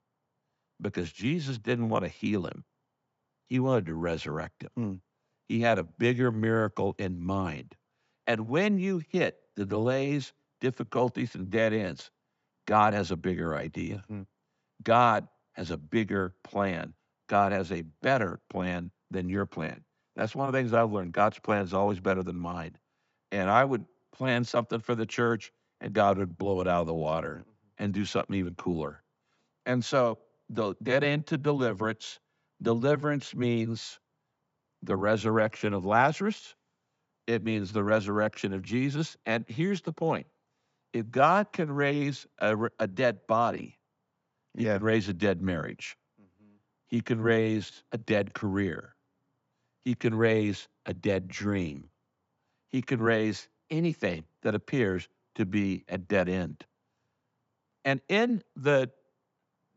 Because Jesus didn't want to heal him. He wanted to resurrect him. Mm. He had a bigger miracle in mind. And when you hit the delays, difficulties, and dead ends, God has a bigger idea. Mm-hmm. God has a bigger plan. God has a better plan than your plan. That's one of the things I've learned God's plan is always better than mine. And I would plan something for the church. And God would blow it out of the water and do something even cooler. And so, the dead end to deliverance, deliverance means the resurrection of Lazarus, it means the resurrection of Jesus. And here's the point if God can raise a a dead body, He can raise a dead marriage, Mm -hmm. He can raise a dead career, He can raise a dead dream, He can raise anything that appears. To be a dead end. And in the